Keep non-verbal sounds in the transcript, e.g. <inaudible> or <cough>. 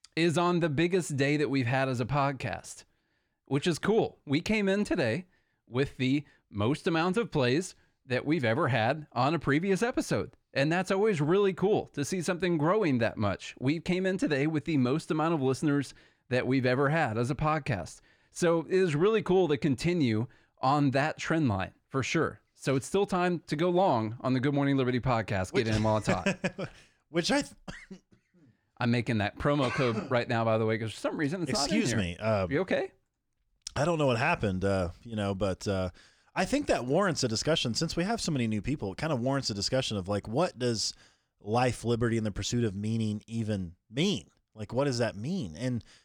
is on the biggest day that we've had as a podcast, which is cool. We came in today with the most amount of plays that we've ever had on a previous episode. And that's always really cool to see something growing that much. We came in today with the most amount of listeners that we've ever had as a podcast. So, it is really cool to continue on that trend line for sure. So, it's still time to go long on the Good Morning Liberty podcast. Get in while it's hot. Which, <laughs> Which I th- <laughs> I'm i making that promo code right now, by the way, because for some reason it's Excuse not in me, here. Excuse uh, me. Are you okay? I don't know what happened, uh, you know, but uh, I think that warrants a discussion. Since we have so many new people, it kind of warrants a discussion of like, what does life, liberty, and the pursuit of meaning even mean? Like, what does that mean? And